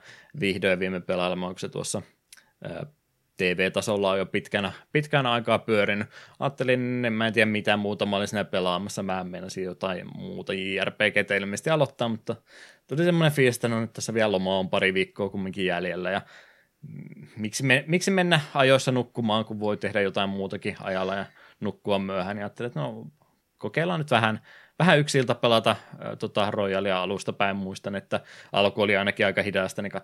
vihdoin viime pelailemaan, kun se tuossa äh, TV-tasolla on jo pitkänä, pitkänä, aikaa pyörin. Ajattelin, en, mä en tiedä mitä muuta, mä olin pelaamassa, mä en jotain muuta JRPG ilmeisesti aloittaa, mutta tuli semmoinen fiesta, on no, tässä vielä loma on pari viikkoa kumminkin jäljellä, ja miksi, miksi, mennä ajoissa nukkumaan, kun voi tehdä jotain muutakin ajalla ja nukkua myöhään, ja ajattelin, että no kokeillaan nyt vähän, Vähän yksi ilta pelata tuota, Royalia alusta päin muistan, että alku oli ainakin aika hidasta, niin